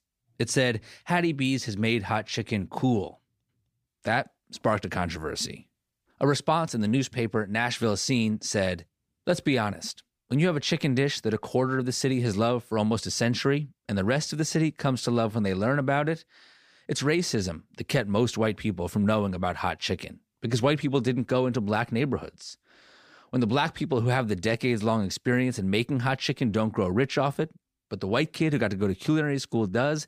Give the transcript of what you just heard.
It said, Hattie B's has made hot chicken cool. That sparked a controversy. A response in the newspaper Nashville Scene said, Let's be honest. When you have a chicken dish that a quarter of the city has loved for almost a century, and the rest of the city comes to love when they learn about it, it's racism that kept most white people from knowing about hot chicken, because white people didn't go into black neighborhoods. When the black people who have the decades long experience in making hot chicken don't grow rich off it, but the white kid who got to go to culinary school does,